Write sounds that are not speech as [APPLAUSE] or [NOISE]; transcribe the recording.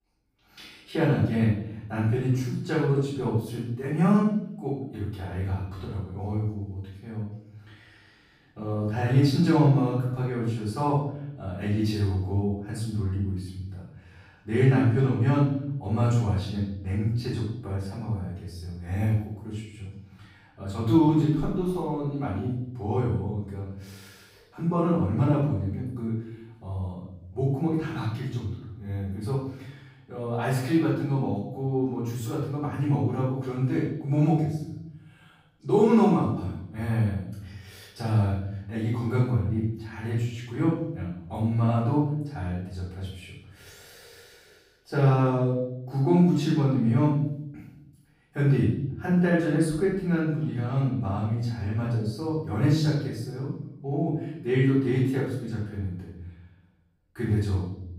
희한하게 남편이 출장으로 집에 없을 때면 꼭 이렇게 아이가 아프더라고요. 어이고 어떡 해요? 어 다행히 친정 엄마가 급하게 오셔서 아기 재우고 한숨 돌리고 있습니다. 내일 남편 오면 엄마 좋아하시는 냉채 족발 사 먹어야겠어요. 에꼭 그러십시오. 어, 저도 이제 편도선이 많이 부어요. 그러니까 한 번은 얼마나 부었냐면 그 어, 목구멍이 다 막힐 정도로. 예, 그래서 어 아이스크림 같은 거 먹고 뭐 주스 같은 거 많이 먹으라고 그런데 못 먹겠어요. 너무 너무 아파요. 예, 자 아기 건강 관리 잘 해주시고요. 엄마도 잘 대접하십시오. 자 9097번님이요 [LAUGHS] 현디. 한달 전에 소개팅 한 분이랑 마음이 잘 맞아서 연애 시작했어요. 오, 내일도 데이트 약속이 잡혔는데. 근데 저